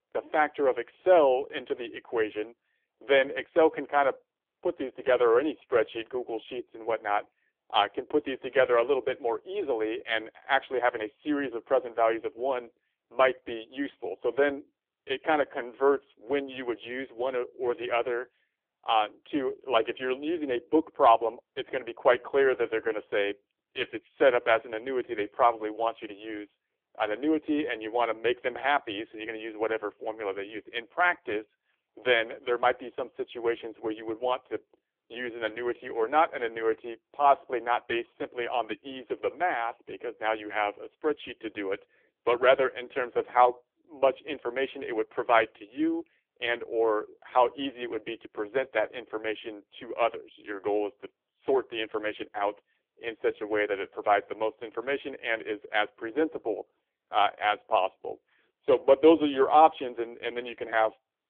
the factor of excel into the equation then excel can kind of put these together or any spreadsheet google sheets and whatnot uh, can put these together a little bit more easily and actually having a series of present values of one might be useful so then it kind of converts when you would use one or, or the other uh, to like if you're using a book problem it's going to be quite clear that they're going to say if it's set up as an annuity they probably want you to use an annuity and you want to make them happy so you're going to use whatever formula they use in practice then there might be some situations where you would want to use an annuity or not an annuity possibly not based simply on the ease of the math because now you have a spreadsheet to do it but rather in terms of how much information it would provide to you and or how easy it would be to present that information to others your goal is to sort the information out in such a way that it provides the most information and is as presentable uh, as possible so but those are your options and and then you can have